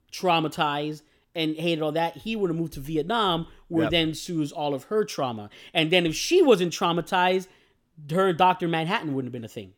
traumatized and hated all that he would have moved to Vietnam where yep. then sues all of her trauma and then if she wasn't traumatized her doctor manhattan wouldn't have been a thing